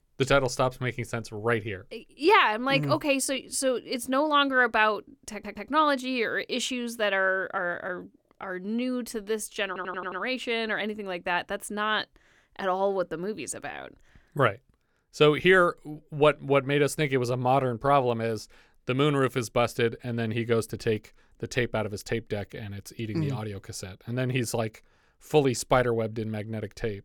the title stops making sense right here yeah I'm like mm-hmm. okay so so it's no longer about technology or issues that are, are are are new to this generation or anything like that that's not at all what the movie's about right. So here, what what made us think it was a modern problem is the moonroof is busted, and then he goes to take the tape out of his tape deck, and it's eating mm. the audio cassette, and then he's like fully spiderwebbed in magnetic